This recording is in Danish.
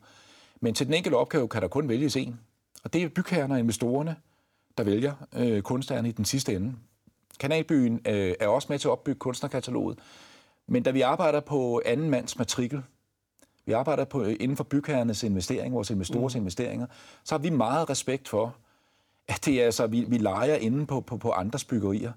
Men til den enkelte opgave kan der kun vælges én. Og det er bygherrerne og investorerne, der vælger øh, kunstneren i den sidste ende. Kanalbyen øh, er også med til at opbygge kunstnerkataloget, men da vi arbejder på anden mands matrikel, vi arbejder på, inden for bygherrenes investeringer, vores investoreres mm. investeringer, så har vi meget respekt for, at det er, så vi, vi leger inde på, på, på andres byggerier,